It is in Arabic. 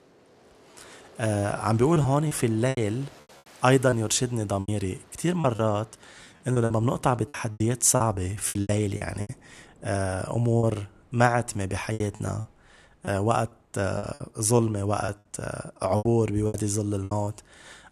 آه عم بيقول هون في الليل ايضا يرشدني ضميري كتير مرات انه لما بنقطع بتحديات صعبه في الليل يعني آه امور معتمه بحياتنا آه وقت آه ظلمه وقت آه عبور بوادي ظل الموت